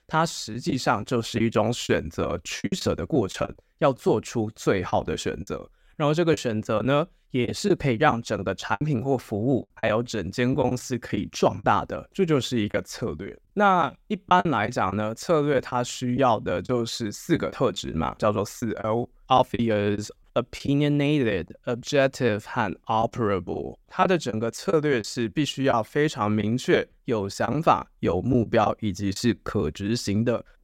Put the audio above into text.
它实际上就是一种选择取舍的过程，要做出最好的选择。然后这个选择呢，也是可以让整个产品或服务，还有整间公司可以壮大的，这就是一个策略。那一般来讲呢，策略它需要的就是四个特质嘛，叫做四 O，O f e r s Opinionated、Objective 和 Operable，它的整个策略是必须要非常明确、有想法、有目标，以及是可执行的